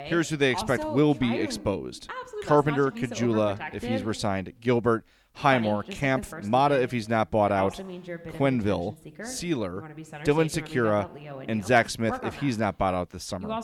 Here's who they expect will be exposed. Carpenter, Cajula, if he's resigned, Gilbert, Highmore, Kampf, Mata if he's not bought out, Quinville, Sealer, Dylan Secura, and Zach Smith if he's not bought out this summer.